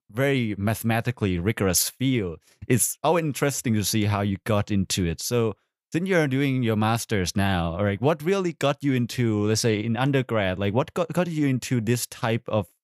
very mathematically rigorous field, it's all interesting to see how you got into it. So since you're doing your master's now, like right, what really got you into, let's say in undergrad, like what got, got you into this type of